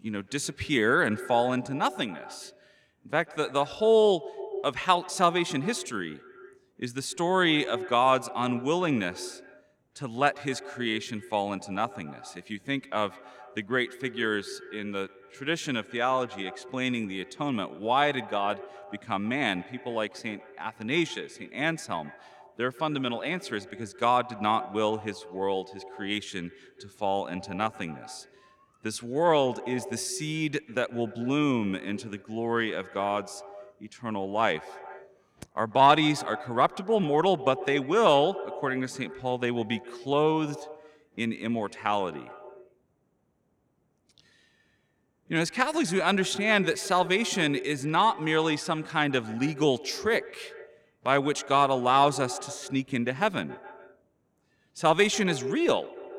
you know, disappear and fall into nothingness. In fact, the, the whole of salvation history is the story of God's unwillingness to let his creation fall into nothingness. If you think of the great figures in the Tradition of theology explaining the atonement. Why did God become man? People like St. Athanasius, St. Anselm, their fundamental answer is because God did not will his world, his creation, to fall into nothingness. This world is the seed that will bloom into the glory of God's eternal life. Our bodies are corruptible, mortal, but they will, according to St. Paul, they will be clothed in immortality. You know, as Catholics, we understand that salvation is not merely some kind of legal trick by which God allows us to sneak into heaven. Salvation is real.